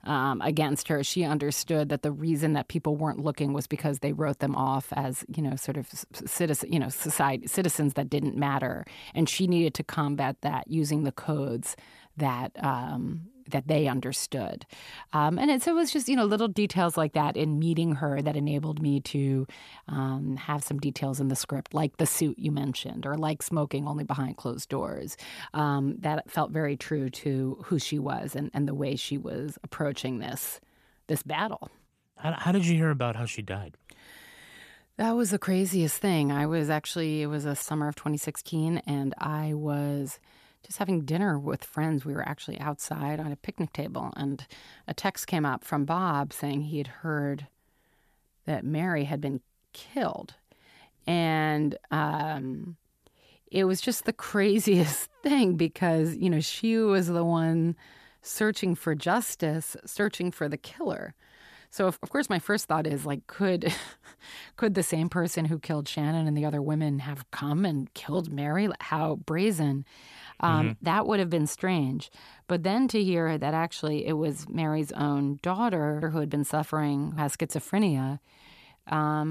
um, against her. She understood that the reason that people weren't looking was because they wrote them off as you know, sort of c- citizen, you know, society citizens that didn't matter. And she needed to combat that using the codes that. Um, that they understood. Um, and it, so it was just, you know, little details like that in meeting her that enabled me to um, have some details in the script, like the suit you mentioned, or like smoking only behind closed doors. Um, that felt very true to who she was and, and the way she was approaching this this battle. How, how did you hear about how she died? That was the craziest thing. I was actually it was a summer of twenty sixteen, and I was just having dinner with friends we were actually outside on a picnic table and a text came up from bob saying he had heard that mary had been killed and um, it was just the craziest thing because you know she was the one searching for justice searching for the killer so of course, my first thought is like, could could the same person who killed Shannon and the other women have come and killed Mary? How brazen! Um, mm-hmm. That would have been strange. But then to hear that actually it was Mary's own daughter who had been suffering who has schizophrenia um,